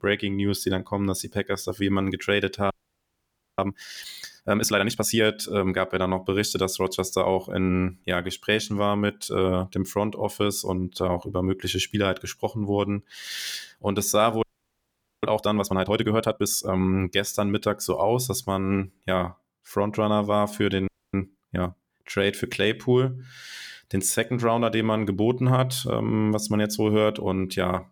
Breaking News, die dann kommen, dass die Packers auf jemanden getradet haben. Ähm, ist leider nicht passiert. Ähm, gab ja dann noch Berichte, dass Rogers da auch in ja, Gesprächen war mit äh, dem Front Office und auch über mögliche Spiele halt gesprochen wurden. Und es sah wohl auch dann, was man halt heute gehört hat, bis ähm, gestern Mittag so aus, dass man ja. Frontrunner war für den ja, Trade für Claypool. Den Second Rounder, den man geboten hat, ähm, was man jetzt so hört. Und ja,